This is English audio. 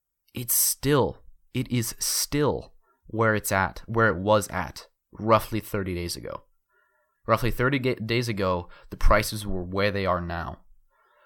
it's still, it is still where it's at, where it was at roughly 30 days ago. Roughly 30 days ago, the prices were where they are now.